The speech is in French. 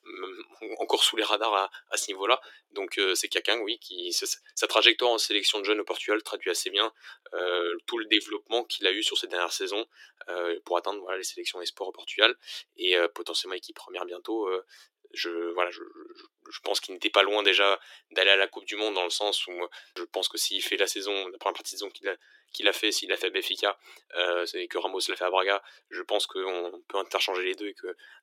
encore sous les radars à, à ce niveau-là. Donc euh, c'est quelqu'un, oui, qui sa, sa trajectoire en sélection de jeunes au Portugal traduit assez bien euh, tout le développement qu'il a eu sur ces dernières saisons euh, pour atteindre voilà, les sélections esports. Portugal et euh, potentiellement équipe première bientôt. Euh, je, voilà, je, je, je pense qu'il n'était pas loin déjà d'aller à la Coupe du Monde dans le sens où euh, je pense que s'il fait la saison, la première partie de saison qu'il a, qu'il a fait, s'il a fait à BFK, euh, et que Ramos l'a fait à Braga, je pense qu'on peut interchanger les deux et que